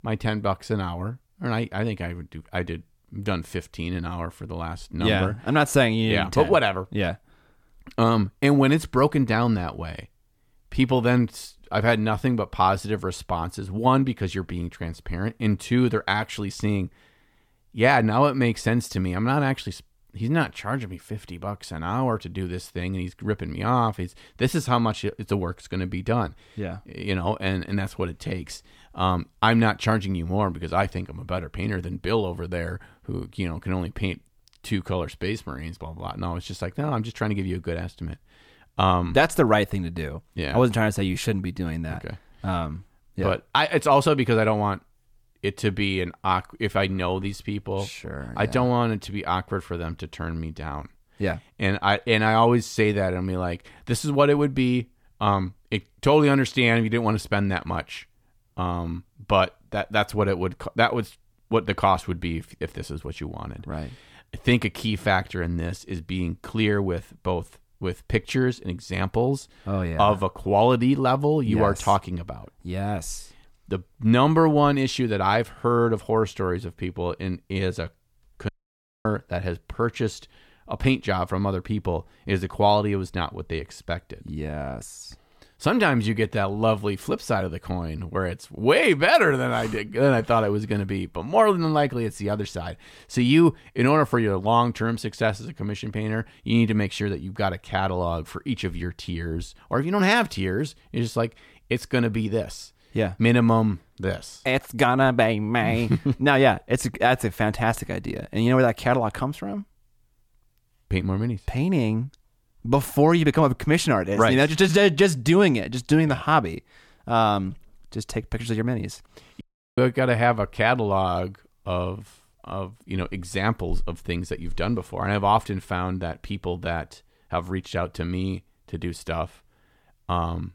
my 10 bucks an hour and i i think i would do i did done 15 an hour for the last number yeah. i'm not saying you need yeah 10. but whatever yeah um and when it's broken down that way people then i've had nothing but positive responses one because you're being transparent and two they're actually seeing yeah now it makes sense to me i'm not actually sp- He's not charging me 50 bucks an hour to do this thing, and he's ripping me off. He's this is how much the work's going to be done, yeah, you know, and and that's what it takes. Um, I'm not charging you more because I think I'm a better painter than Bill over there who you know can only paint two color space marines, blah blah. blah. No, it's just like, no, I'm just trying to give you a good estimate. Um, that's the right thing to do, yeah. I wasn't trying to say you shouldn't be doing that, okay. Um, yeah. but I it's also because I don't want. It to be an awkward if I know these people, sure. I don't want it to be awkward for them to turn me down, yeah. And I and I always say that and be like, this is what it would be. Um, it totally understand if you didn't want to spend that much, um, but that that's what it would that was what the cost would be if if this is what you wanted, right? I think a key factor in this is being clear with both with pictures and examples of a quality level you are talking about, yes. The number one issue that I've heard of horror stories of people in is a consumer that has purchased a paint job from other people is the quality was not what they expected. Yes. Sometimes you get that lovely flip side of the coin where it's way better than I did than I thought it was going to be, but more than likely it's the other side. So you in order for your long-term success as a commission painter, you need to make sure that you've got a catalog for each of your tiers. Or if you don't have tiers, it's just like it's going to be this yeah. Minimum this. It's gonna be me. no, yeah. It's a that's a fantastic idea. And you know where that catalog comes from? Paint more minis. Painting. Before you become a commission artist. Right. You know, just just just doing it, just doing the hobby. Um just take pictures of your minis. have gotta have a catalog of of, you know, examples of things that you've done before. And I've often found that people that have reached out to me to do stuff, um,